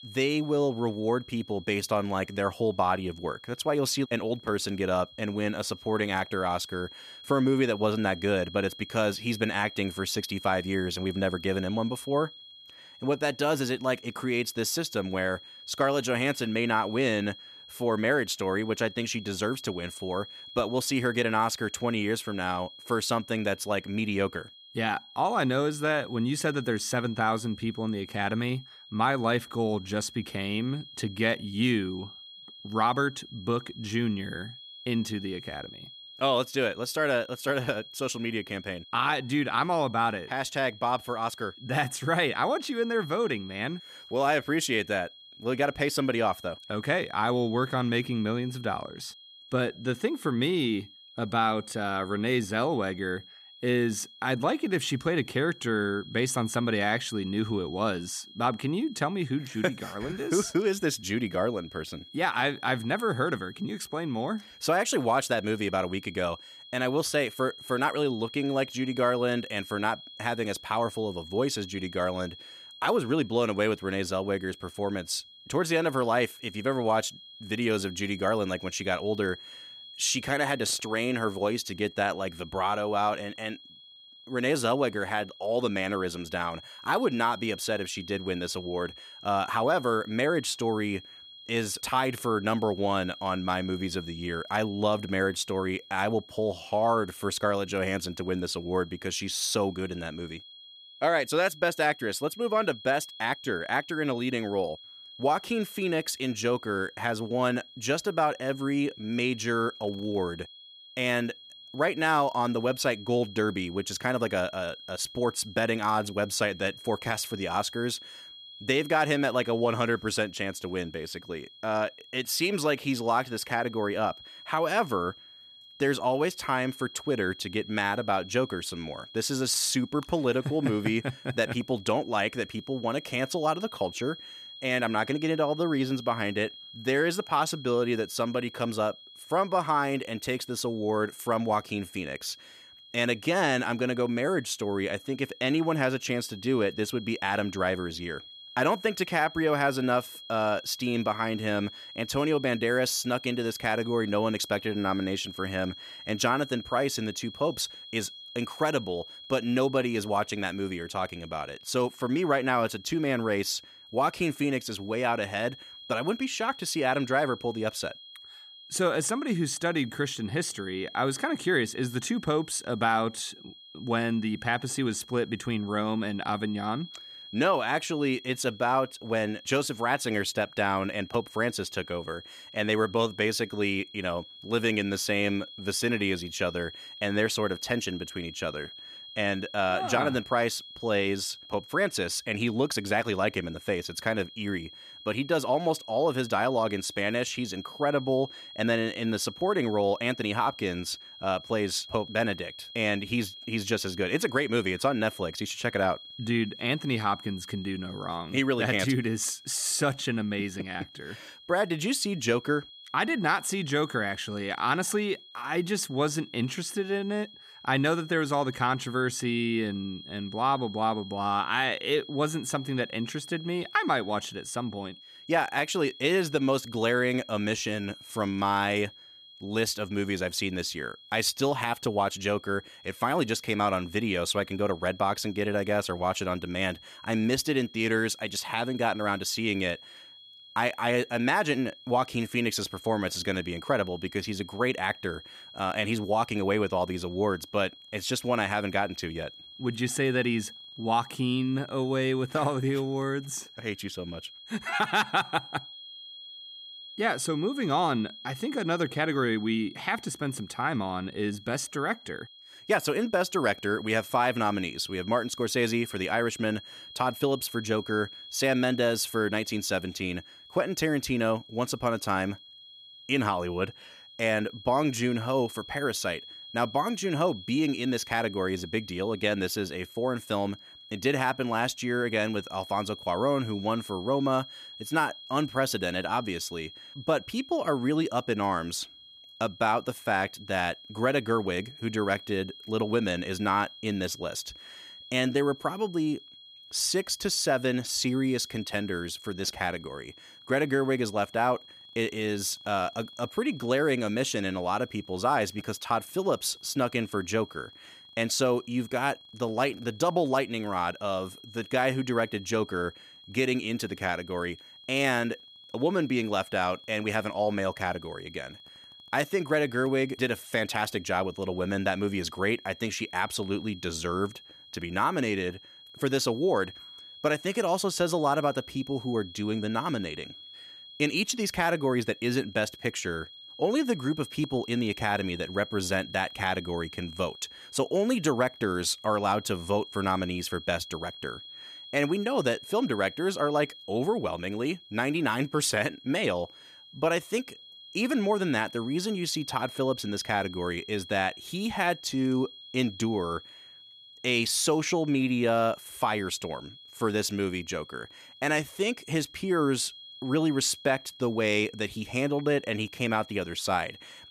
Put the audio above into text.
they will reward people based on like their whole body of work. That's why you'll see an old person get up and win a supporting actor Oscar for a movie that wasn't that good, but it's because he's been acting for 65 years and we've never given him one before. And what that does is it like it creates this system where Scarlett Johansson may not win for Marriage Story, which I think she deserves to win for, but we'll see her get an Oscar 20 years from now for something that's like mediocre. Yeah, all I know is that when you said that there's seven thousand people in the academy, my life goal just became to get you, Robert Book Jr., into the academy. Oh, let's do it. Let's start a let's start a social media campaign. I, dude, I'm all about it. Hashtag Bob for Oscar. That's right. I want you in there voting, man. Well, I appreciate that. Well, we got to pay somebody off though. Okay, I will work on making millions of dollars. But the thing for me about uh, Renee Zellweger. Is I'd like it if she played a character based on somebody I actually knew who it was. Bob, can you tell me who Judy Garland is? who, who is this Judy Garland person? Yeah, I, I've never heard of her. Can you explain more? So I actually watched that movie about a week ago. And I will say, for, for not really looking like Judy Garland and for not having as powerful of a voice as Judy Garland, I was really blown away with Renee Zellweger's performance towards the end of her life. If you've ever watched videos of Judy Garland, like when she got older, she kind of had to strain her voice to get that like vibrato out and, and renee zellweger had all the mannerisms down i would not be upset if she did win this award uh, however marriage story is tied for number one on my movies of the year i loved marriage story i will pull hard for scarlett johansson to win this award because she's so good in that movie alright so that's best actress let's move on to best actor actor in a leading role Joaquin Phoenix in Joker has won just about every major award. And right now, on the website Gold Derby, which is kind of like a, a, a sports betting odds website that forecasts for the Oscars, they've got him at like a 100% chance to win, basically. Uh, it seems like he's locked this category up. However, there's always time for Twitter to get mad about Joker some more. This is a super political movie that people don't like, that people want to cancel out of the culture. And I'm not going to get into all the reasons behind it. There is the possibility that somebody comes up from behind and takes this award from Joaquin Phoenix. And again, I'm going to go Marriage Story. I think if anyone has a chance to do it, this would be Adam Driver's year. I don't think DiCaprio has enough uh, steam behind him. Antonio Banderas snuck into this category. No one expected a nomination for him. And Jonathan Price in the Two Popes is incredible, but nobody is watching that movie or talking about it. So for me, right now, it's a two-man race. Joaquin Phoenix is way out ahead, but I wouldn't be shocked to see Adam Driver pull the upset. So as somebody who studied Christian history, I was kind of curious: is the two popes about when the papacy was split between Rome and Avignon? No, actually, it's about when Joseph Ratzinger stepped down and Pope Francis took over, and they were both basically, you know, living in the same vicinity as each other, and their sort of tension between each other. And uh, oh. Jonathan Price plays Pope Francis, and he looks exactly like him in the face. It's kind of eerie, but he does almost all of his dialogue in Spanish. He's incredible. And then in, in the supporting role, Anthony Hopkins uh, plays Pope Benedict, and he's, he's just as good. It's a great movie. It's on Netflix. You should check it out. Dude, Anthony Hopkins can do no wrong. He really can. That can't. dude is such an amazing actor. Brad, did you see Joker? I did not see Joker actually. Honestly, I just wasn't interested in it. I know that there was all the controversy and, and blah blah blah blah blah. I it wasn't something that interested me. I might watch it at some point. Yeah, actually, it is the most glaring omission from my list of movies I've seen this year. I still have to watch Joker. It finally just came out on video, so I can go to Redbox and get it, I guess, or watch it on demand. I missed it in theaters. I just haven't gotten around to seeing it. I, I imagine Joaquin Phoenix's performance is going to be incredible because he's a great actor uh, and he's walking away with all these awards, but it's just one I haven't gotten to yet. Would you say that he's walking away with all the awards? I hate you so much. yeah, so moving on, I think another category we have to spend some time on is best director. Yeah, so in Best Director, we have five nominees. We have Martin Scorsese for The Irishman, Todd Phillips for Joker, Sam Mendes for 1917, Quentin Tarantino, Once Upon a Time in Hollywood, and Bong Joon-ho for Parasite. Now, Bong Joon-ho being in this category is a big deal. Again, this is a foreign film. It did happen last year again with Alfonso Cuarón who won for Roma. It's not unprecedented, obviously, but people are really up in arms about the fact that Greta Gerwig, who directed Little Women, is not in this list. And there were probably six to seven serious contenders for this category. Greta Gerwig is left out. It is uh, a, a pretty glaring omission in a lot of people's eyes because Todd Phillips snuck in for Joker. And so you've got the light the double lightning rod of the guy who directed Joker getting into the category and a woman being left out, and we have an all-male category again. I think Greta Gerwig did a fantastic job with Little Women. That movie is great. I think she absolutely deserved to be nominated for this award. But I think it also says a lot about the people who are doing the nominating. In each of these categories that isn't Best Picture, only the group of people in the Academy that represent that category can vote. So only directors are allowed to vote for nominees for Best Director. And we know that film directors are like overwhelmingly 99% male. But I think. Even more than that, the reason you see Todd Phillips in this category is that he had to endure a social media firestorm for this movie, Joker. And I think his peers really respect the way that he handled it and he came out the other side.